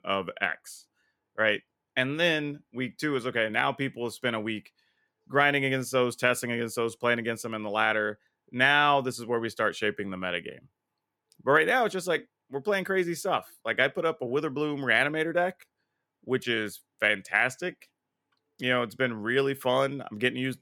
of X. Right. And then week two is okay. Now people have spent a week grinding against those, testing against those, playing against them in the ladder. Now, this is where we start shaping the metagame. But right now, it's just like we're playing crazy stuff. Like, I put up a Witherbloom reanimator deck, which is fantastic. You know, it's been really fun. I'm getting